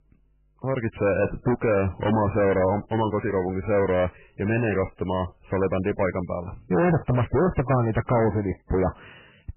harkitsee että tukee omaa seuraa, oman kotikaupungin seuraa ja menee katsomaan salibändi paikan päällä. Joo, ehdottomasti ostakaa niitä kausilippuja.